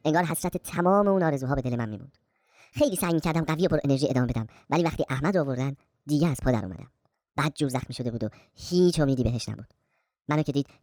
انگار حسرت تمام اون آرزوها به دل من میمون خیلی سعی می کردم قوی و پر انرژی ادامه بدم ولی وقتی احمد رو آوردن دیگه از پادر اومدم بعد جور زخمی شده بود و هیچ امیدی بهش نبود منو که دید